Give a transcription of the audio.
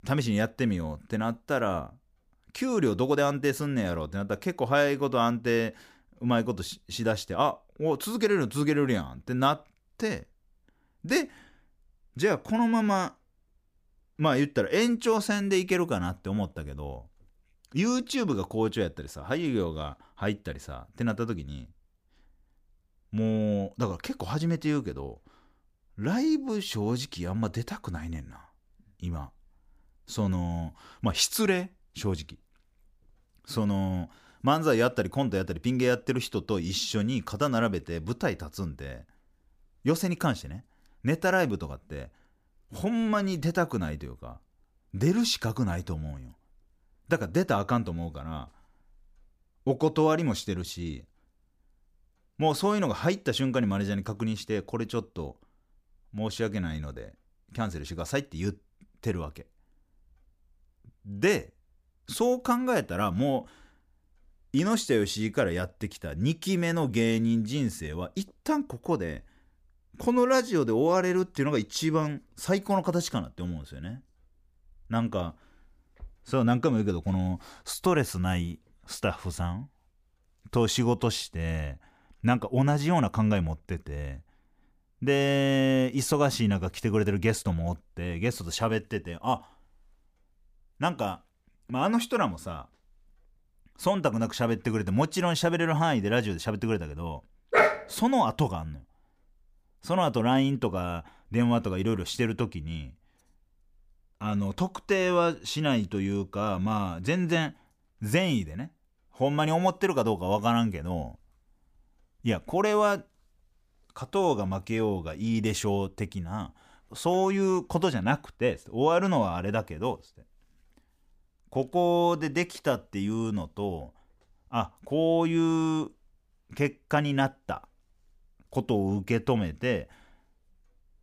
試しにやってみようってなったら、給料どこで安定すんねんやろってなったら、結構早いこと安定、うまいことし,しだして、あ続けれる続けれるやんってなって、で、じゃあ、このまま、まあ、言ったら延長戦でいけるかなって思ったけど、YouTube が校長やったりさ俳優業が入ったりさってなった時にもうだから結構初めて言うけどライブ正直あんま出たくないねんな今そのまあ失礼正直その漫才やったりコントやったりピン芸やってる人と一緒に肩並べて舞台立つんで寄せに関してねネタライブとかってほんまに出たくないというか出る資格ないと思うよだから出たらあかんと思うからお断りもしてるしもうそういうのが入った瞬間にマネージャーに確認してこれちょっと申し訳ないのでキャンセルしてくださいって言ってるわけでそう考えたらもう井下義からやってきた2期目の芸人人生は一旦ここでこのラジオで終われるっていうのが一番最高の形かなって思うんですよねなんかそう何回も言うけどこのストレスないスタッフさんと仕事してなんか同じような考え持っててで忙しい中来てくれてるゲストもおってゲストと喋っててあなんかあの人らもさ忖度なく喋ってくれてもちろん喋れる範囲でラジオで喋ってくれたけどその後があんのよその後 LINE とか電話とかいろいろしてるときにあの特定はしないというかまあ全然善意でねほんまに思ってるかどうかわからんけどいやこれは勝とうが負けようがいいでしょう的なそういうことじゃなくて終わるのはあれだけどここでできたっていうのとあこういう結果になったことを受け止めて。